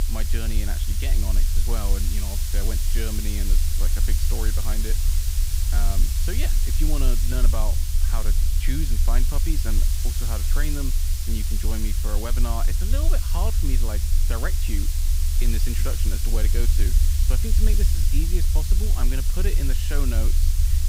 my journey in actually getting Onyx as well and you know, obviously I went to Germany and there's like a big story behind it. Um so yeah, if you want to learn about how to choose and find puppies and also how to train them, then you can join me for a webinar. It's a little bit hard for me to like direct you in this introduction, as to where to go to, so I think to make this as easy as possible, I'm going to put it in the show notes.